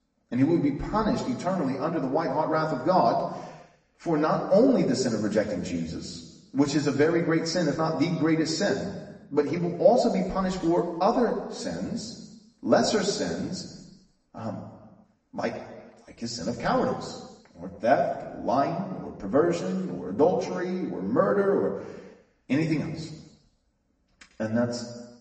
and he will be punished eternally under the white-hot wrath of God, for not only the sin of rejecting Jesus, which is a very great sin, if not the greatest sin, but he will also be punished for other sins, lesser sins, um, like, like his sin of cowardice or theft or lying or perversion or adultery or murder or anything else. And that's,